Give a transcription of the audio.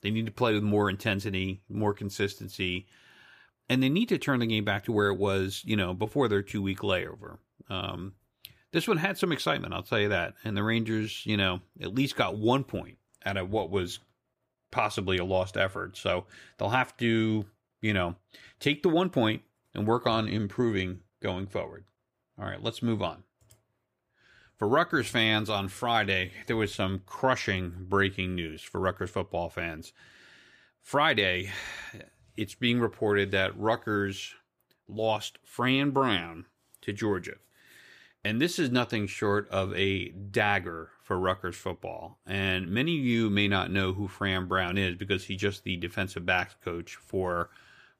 they need to play with more intensity more consistency and they need to turn the game back to where it was you know before their two week layover um, this one had some excitement i'll tell you that and the rangers you know at least got one point out of what was possibly a lost effort so they'll have to you know take the one point and work on improving going forward all right let's move on for Rutgers fans on Friday, there was some crushing breaking news for Rutgers football fans. Friday, it's being reported that Rutgers lost Fran Brown to Georgia. And this is nothing short of a dagger for Rutgers football. And many of you may not know who Fran Brown is because he's just the defensive backs coach for